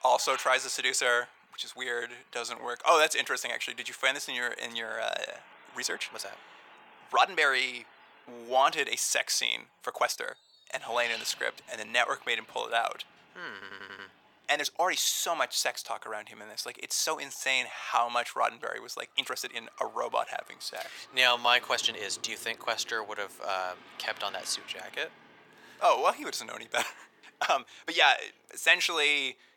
also tries to seduce her. Which is weird. Doesn't work. Oh, that's interesting. Actually, did you find this in your in your uh, research? What's that? Roddenberry wanted a sex scene for Quester and Helena in the script, and the network made him pull it out. Hmm. And there's already so much sex talk around him in this. Like, it's so insane how much Roddenberry was like interested in a robot having sex. Now, my question is: Do you think Quester would have um, kept on that suit jacket? Oh well, he wouldn't know any better. Um, but yeah, essentially.